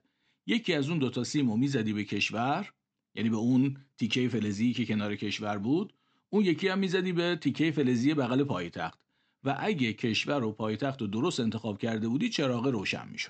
یکی از اون دوتا سیم و میزدی به کشور یعنی به اون تیکه فلزی که کنار کشور بود اون یکی هم میزدی به تیکه فلزی بغل پایتخت و اگه کشور و پایتخت رو درست انتخاب کرده بودی چراغه روشن